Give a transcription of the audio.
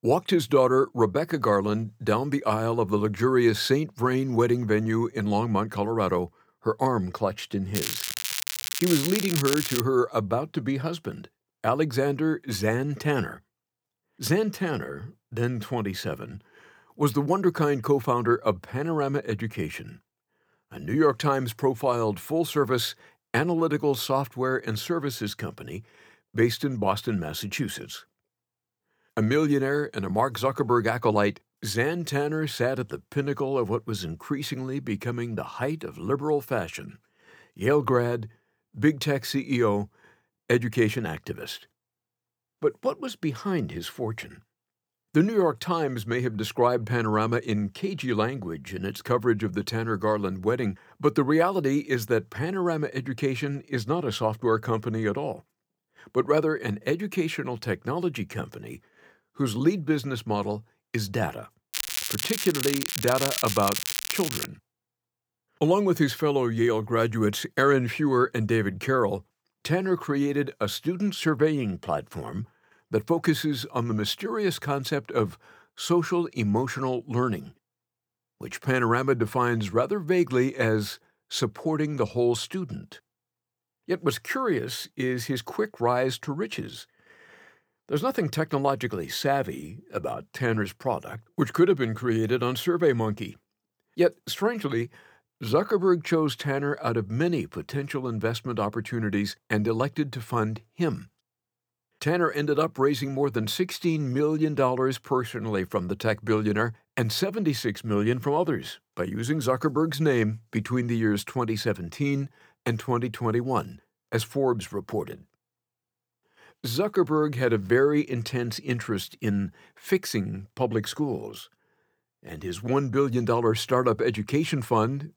walked his daughter, Rebecca Garland, down the aisle of the luxurious St. Vrain wedding venue in Longmont, Colorado, her arm clutched in his. He was leading her to her about to be husband, Alexander Zan Tanner. Zan Tanner, then 27, was the Wonderkind co founder of Panorama Education. A New York Times profiled full service. Analytical software and services company based in Boston, Massachusetts. A millionaire and a Mark Zuckerberg acolyte, Zan Tanner sat at the pinnacle of what was increasingly becoming the height of liberal fashion Yale grad, big tech CEO, education activist. But what was behind his fortune? The New York Times may have described Panorama in cagey language in its coverage of the Tanner Garland wedding, but the reality is that Panorama Education is not a software company at all, but rather an educational technology company whose lead business model is data, particularly data about children. Along with his fellow Yale graduates Aaron Feuer and David Carroll, Tanner created a student surveying platform. That focuses on the mysterious concept of social emotional learning, which Panorama defines rather vaguely as supporting the whole student. Yet, what's curious is his quick rise to riches. There's nothing technologically savvy about Tanner's product, which could have been created on SurveyMonkey. Yet, strangely, Zuckerberg chose Tanner out of many potential investment opportunities and elected to fund him. Tanner ended up raising more than $16 million personally from the tech billionaire and $76 million from others by using Zuckerberg's name between the years 2017 and 2021, as Forbes reported. Zuckerberg had a very intense interest in fixing public schools, and his $1 billion startup education fund,